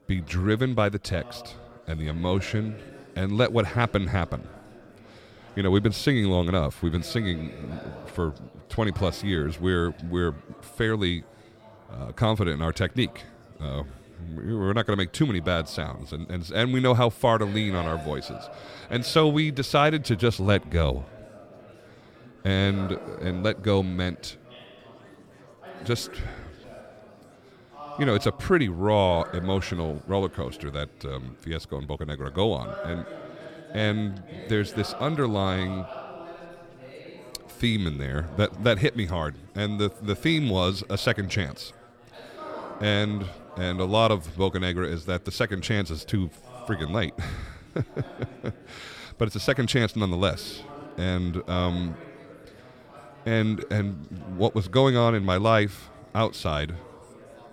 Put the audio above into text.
be driven by the text and the emotion. And let what happened happen. You know, we've been singing long enough. We've been singing for twenty plus years. We're we're fairly uh, confident in our technique. Uh, we're not going to make too many bad sounds, and and and we know how far to lean on our voices. And so we decided to just let go. And and let go meant just. You know, it's a pretty raw emotional roller coaster that um, Fiesco and Bocanegra go on, and and there's this underlying theme in there that that hit me hard, and the the theme was a second chance, and and a lot of Bocanegra is that the second chance is too friggin' late, but it's a second chance nonetheless, and um and and what was going on in my life outside.